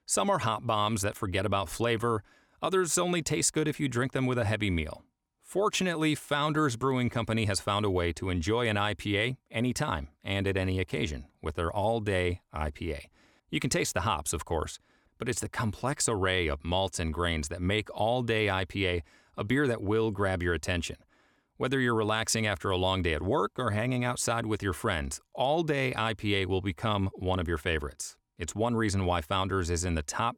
Some are hop bombs that forget about flavor. Others only taste good if you drink them with a heavy meal. Fortunately, Founders Brewing Company has found a way to enjoy an IPA anytime and at any occasion with their all-day IPA. You can taste the hops, of course. But it's the complex array of malts and grains that make all day IPA a beer that will grab your attention. Whether you're relaxing after a long day at work or hanging outside with your friends, all day IPA will become one of your favorites. It's one reason why Founders is in the top